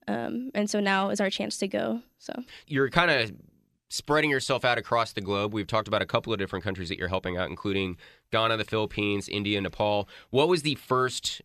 Um, and so now is our chance to go. So you're kind of spreading yourself out across the globe. We've talked about a couple of different countries that you're helping out, including Ghana, the Philippines, India, Nepal. What was the first